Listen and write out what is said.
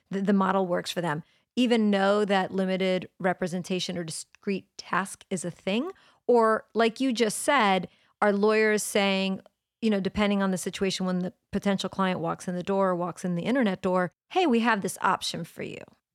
the, the model works for them, even know that limited representation or discrete task is a thing or like you just said, are lawyers saying, you know, depending on the situation when the potential client walks in the door or walks in the internet door, hey, we have this option for you?